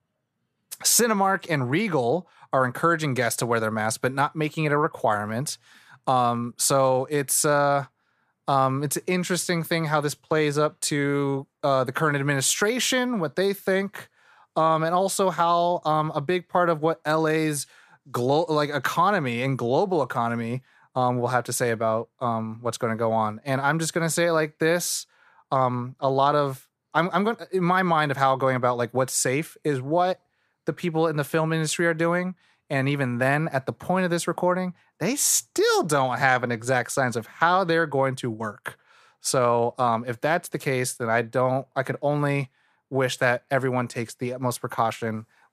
Cinemark and Regal are encouraging guests to wear their masks, but not making it a requirement. Um, so it's. Uh, um, it's an interesting thing how this plays up to uh, the current administration what they think um, and also how um, a big part of what la's glo- like economy and global economy um, will have to say about um, what's going to go on and i'm just going to say it like this um, a lot of i'm, I'm going in my mind of how going about like what's safe is what the people in the film industry are doing and even then, at the point of this recording, they still don't have an exact sense of how they're going to work. So, um, if that's the case, then I don't, I could only wish that everyone takes the utmost precaution.